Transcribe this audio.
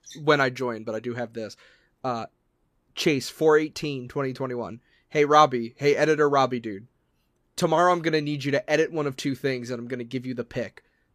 when I joined, but I do have this. Uh, Chase four eighteen twenty twenty one. Hey Robbie. Hey editor Robbie, dude. Tomorrow I'm gonna need you to edit one of two things, and I'm gonna give you the pick.